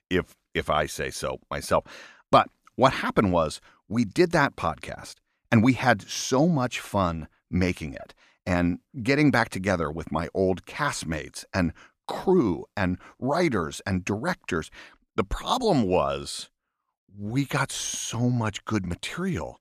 if if I say so myself. But what happened was we did that podcast and we had so much fun making it and getting back together with my old castmates and crew and writers and directors. The problem was we got so much good material